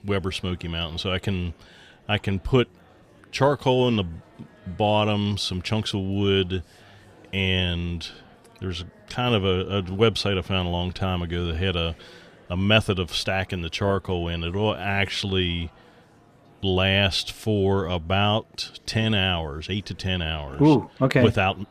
weber smoky mountain so i can i can put charcoal in the bottom some chunks of wood and. There's kind of a, a website I found a long time ago that had a, a method of stacking the charcoal, and it'll actually last for about 10 hours, eight to 10 hours, Ooh, okay. without